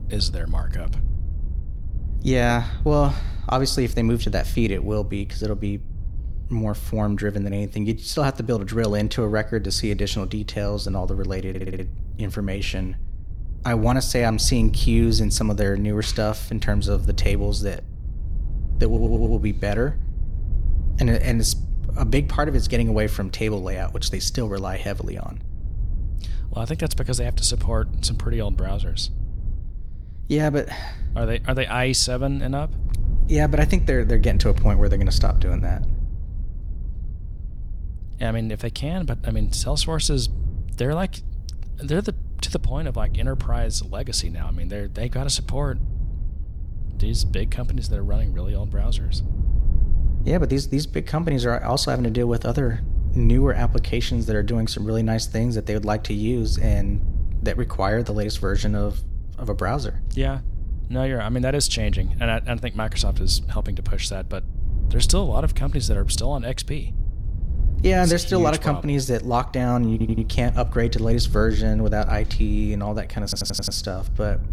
is their markup. Yeah. Well, obviously if they move to that feed, it will be cause it'll be, more form driven than anything. You'd still have to build a drill into a record to see additional details and all the related information. I want to say I'm seeing cues in some of their newer stuff in terms of the tables that, that will be better. And, and it's a big part of it's getting away from table layout, which they still rely heavily on. Well, I think that's because they have to support some pretty old browsers. Yeah, but are they, are they I seven and up? Yeah, but I think they're, they're getting to a point where they're going to stop doing that. I mean, if they can, but I mean Salesforce is they're like they're the to the point of like enterprise legacy now I mean they're they got to support these big companies that are running really old browsers yeah, but these these big companies are also having to deal with other newer applications that are doing some really nice things that they would like to use and that require the latest version of of a browser yeah, no, you're I mean that is changing and I, and I think Microsoft is helping to push that, but there's still a lot of companies that are still on XP yeah and there's a still a lot of problem. companies that lock down and you can't upgrade to the latest version without it and all that kind of stuff but